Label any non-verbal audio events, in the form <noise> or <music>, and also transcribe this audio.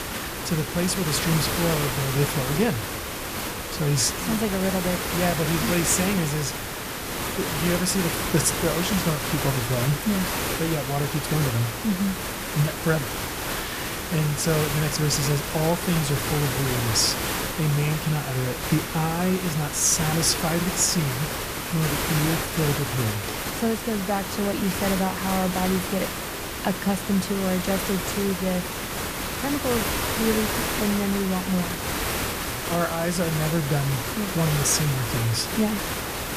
To the place where the streams flow, there they flow again." So he's sounds he, like a riddle, bib. Yeah, but he's what he's saying <laughs> is, "Is do you ever see the the, the oceans don't keep overflowing? Yeah, but yet yeah, water keeps going to them mm-hmm. ne- forever." And so the next verse it says, All things are full of weariness. A man cannot utter it. The eye is not satisfied with seeing, nor the ear filled with hearing. So, this goes back to what you said about how our bodies get accustomed to or adjusted to the chemicals released, and then we want more. Our eyes are never done yeah. wanting to see more things. Yeah.